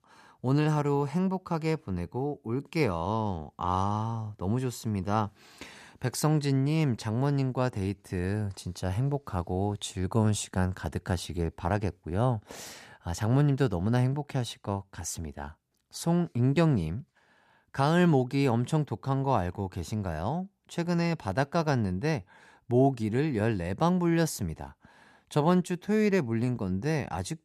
오늘 하루 행복하게 보내고 올게요. 아, 너무 좋습니다. 백성진님, 장모님과 데이트 진짜 행복하고 즐거운 시간 가득하시길 바라겠고요. 아, 장모님도 너무나 행복해 하실 것 같습니다. 송인경님, 가을 모기 엄청 독한 거 알고 계신가요? 최근에 바닷가 갔는데 모기를 14방 물렸습니다. 저번 주 토요일에 물린 건데